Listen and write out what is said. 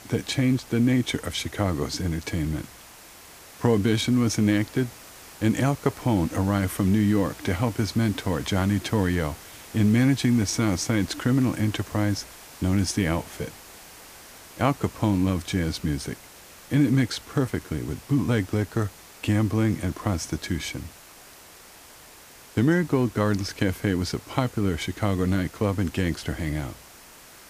that changed the nature of chicago's entertainment prohibition was enacted and al capone arrived from new york to help his mentor johnny torrio in managing the south side's criminal enterprise known as the outfit. al capone loved jazz music and it mixed perfectly with bootleg liquor gambling and prostitution the marigold gardens cafe was a popular chicago nightclub and gangster hangout.